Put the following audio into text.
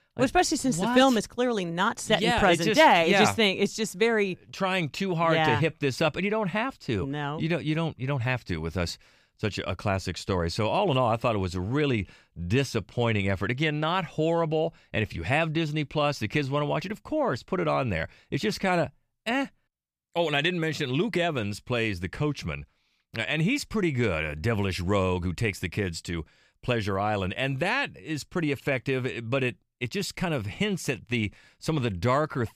Like, well, especially since what? the film is clearly not set yeah, in present it just, day. Yeah. it's just very trying too hard yeah. to hip this up, and you don't have to. No, you don't. You don't. You don't have to with us such a, a classic story. So all in all, I thought it was a really disappointing effort. Again, not horrible. And if you have Disney Plus, the kids want to watch it. Of course, put it on there. It's just kind of eh. Oh, and I didn't mention Luke Evans plays the coachman and he's pretty good a devilish rogue who takes the kids to pleasure island and that is pretty effective but it, it just kind of hints at the some of the darker